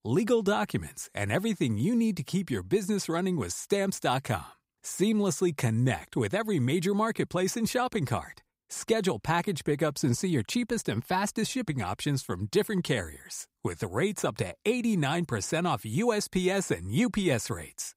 legal documents, and everything you need to keep your business running with Stamps.com. Seamlessly connect with every major marketplace and shopping cart. Schedule package pickups and see your cheapest and fastest shipping options from different carriers. With rates up to 89% off USPS and UPS rates.